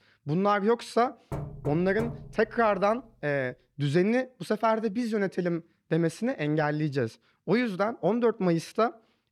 Bunlar yoksa Onların tekrardan e, düzenini bu sefer de biz yönetelim demesini engelleyeceğiz. O yüzden 14 Mayıs'ta